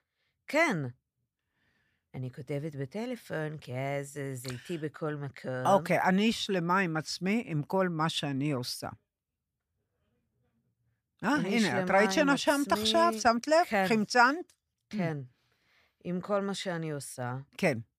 על... כן. אני כותבת בטלפון, כי זה איתי בכל מקום. אוקיי, אני שלמה עם עצמי עם כל מה שאני עושה. אה, הנה, את ראית שנשמת עכשיו? שמת לב? חימצנת? כן. עם כל מה שאני עושה... כן,